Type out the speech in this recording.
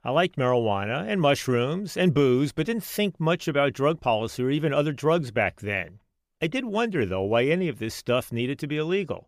I liked marijuana and mushrooms and booze, but didn't think much about drug policy or even other drugs back then. I did wonder, though, why any of this stuff needed to be illegal.